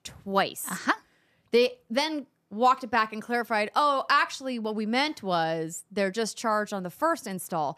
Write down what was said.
twice uh-huh they then walked it back and clarified oh actually what we meant was they're just charged on the first install